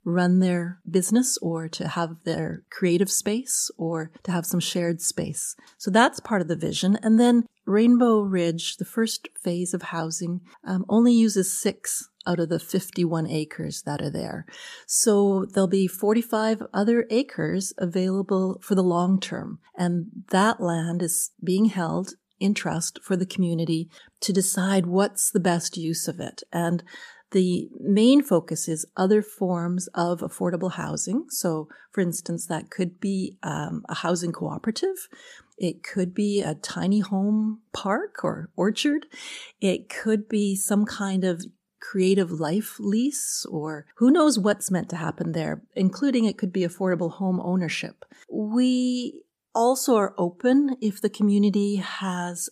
run their business or to have their creative space or to have some shared space. So that's part of the vision. And then Rainbow Ridge, the first phase of housing, um, only uses six out of the 51 acres that are there. So there'll be 45 other acres available for the long term. And that land is being held in trust for the community to decide what's the best use of it. And the main focus is other forms of affordable housing. So, for instance, that could be um, a housing cooperative. It could be a tiny home park or orchard. It could be some kind of creative life lease, or who knows what's meant to happen there, including it could be affordable home ownership. We also are open if the community has